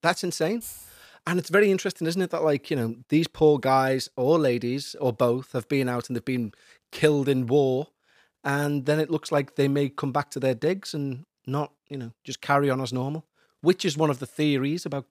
that's insane. And it's very interesting, isn't it, that like, you know, these poor guys or ladies or both have been out and they've been killed in war, and then it looks like they may come back to their digs and not you know just carry on as normal which is one of the theories about